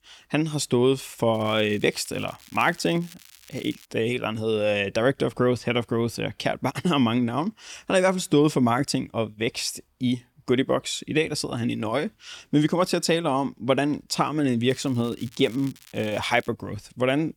Han har stået for vækst eller marketing. helt, helt andet, han Director of Growth, Head of Growth, Kjart barn og mange navne. Han har i hvert fald stået for marketing og vækst i Goodiebox. I dag der sidder han i Nøje. Men vi kommer til at tale om, hvordan tager man en virksomhed igennem øh, hypergrowth? Hvordan